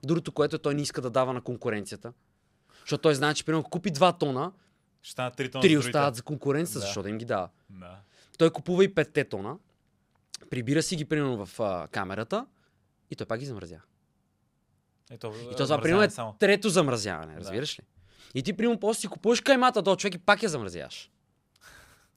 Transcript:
другото което той не иска да дава на конкуренцията. Защото той знае, че примерно, купи 2 тона, 3 остават за, за конкуренцията, да. защото да им ги дава. Да. Той купува и петте тона, прибира си ги примерно в а, камерата и той пак ги замразя. И, то, и е това е трето замразяване, разбираш да. ли? И ти примерно после си купуваш каймата до човек и пак я замразяваш.